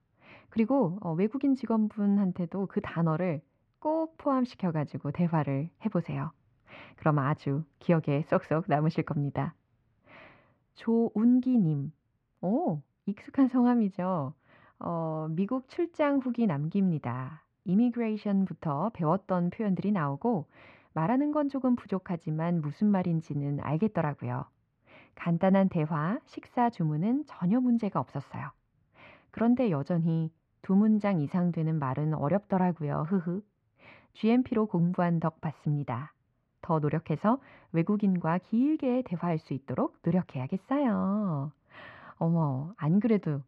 그리고, 어, 외국인 직원분한테도 그 단어를 꼭 포함시켜가지고 대화를 해보세요. 그럼 아주 기억에 쏙쏙 남으실 겁니다. 조운기님. 오, 익숙한 성함이죠. 어, 미국 출장 후기 남깁니다. 이미그레이션부터 배웠던 표현들이 나오고, 말하는 건 조금 부족하지만 무슨 말인지는 알겠더라고요. 간단한 대화, 식사 주문은 전혀 문제가 없었어요. 그런데 여전히 두 문장 이상 되는 말은 어렵더라고요. 흐흐. GMP로 공부한 덕 봤습니다. 더 노력해서 외국인과 길게 대화할 수 있도록 노력해야겠어요. 어머, 안 그래도